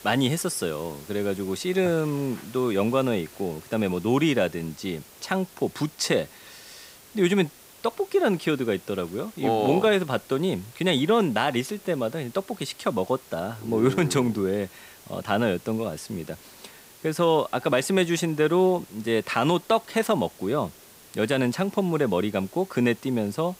많이 했었어요. 그래가지고 씨름도 연관어에 있고 그다음에 뭐 놀이라든지 창포 부채 근데 요즘엔 떡볶이라는 키워드가 있더라고요. 이게 어. 뭔가에서 봤더니 그냥 이런 날 있을 때마다 떡볶이 시켜 먹었다 뭐 이런 음. 정도의 단어였던 것 같습니다. 그래서 아까 말씀해주신 대로 이제 단호 떡 해서 먹고요. 여자는 창포물에 머리 감고 그네 뛰면서